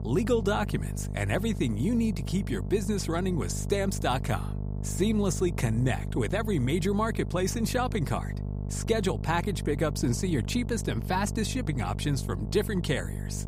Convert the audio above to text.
legal documents, and everything you need to keep your business running with Stamps.com. Seamlessly connect with every major marketplace and shopping cart. Schedule package pickups and see your cheapest and fastest shipping options from different carriers.